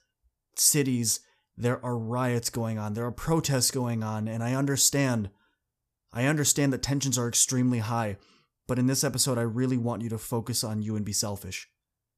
cities there are riots going on there are protests going on and i understand i understand that tensions are extremely high but in this episode i really want you to focus on you and be selfish